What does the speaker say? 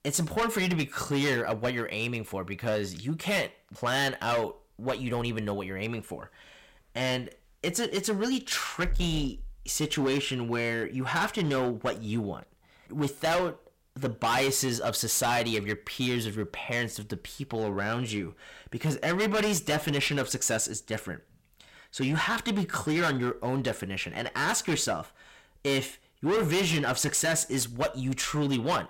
it's important for you to be clear of what you're aiming for because you can't plan out what you don't even know what you're aiming for and it's a, it's a really tricky situation where you have to know what you want without the biases of society, of your peers, of your parents, of the people around you, because everybody's definition of success is different. So you have to be clear on your own definition and ask yourself if your vision of success is what you truly want